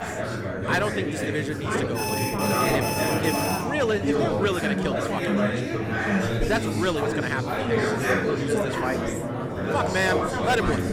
I don't think this division needs to go away and if, if, really, if they're really going to kill this fucking division, if that's really what's going to happen if Henry Zahudo loses this fight, fuck man, let him win.